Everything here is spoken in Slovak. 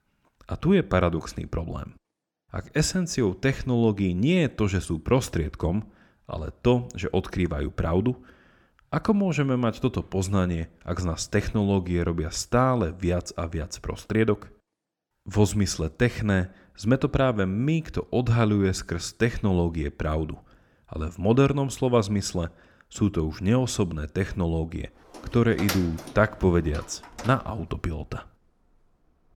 A tu je paradoxný problém. Ak esenciou technológií nie je to, že sú prostriedkom, ale to, že odkrývajú pravdu, ako môžeme mať toto poznanie, ak z nás technológie robia stále viac a viac prostriedok? Vo zmysle techné sme to práve my, kto odhaľuje skrz technológie pravdu, ale v modernom slova zmysle sú to už neosobné technológie, ktoré idú, tak povediac, na autopilota.